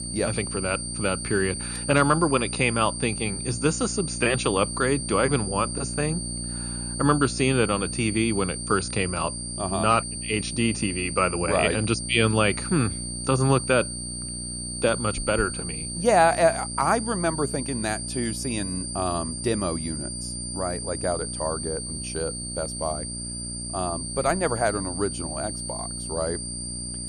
Yeah, I think for that for that period. And I remember when it came out, thinking, "Is this a substantial upgrade? Do I even want this thing?" i remember seeing it on a tv when it first came out uh-huh. not an hd tv by the way right. and just being like hmm doesn't look that that much better to me yeah i remember thinking that too seeing um, demo units right like out at target and shit best buy um, but i never had an original xbox right